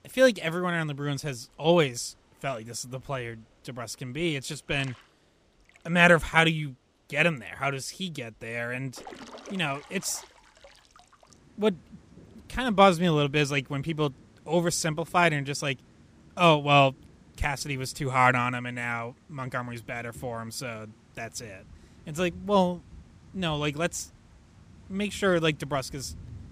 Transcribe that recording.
I feel like everyone around the Bruins has always felt like this is the player DuBress can be. It's just been a matter of how do you get him there? How does he get there? And, you know, it's what kind of bothers me a little bit is like when people Oversimplified and just like, oh, well, Cassidy was too hard on him and now Montgomery's better for him, so that's it. And it's like, well, no, like, let's make sure, like, Debruska's